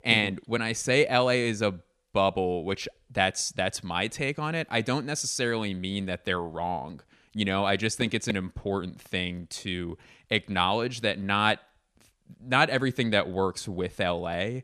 and when i say la is a bubble which that's that's my take on it i don't necessarily mean that they're wrong you know i just think it's an important thing to acknowledge that not not everything that works with la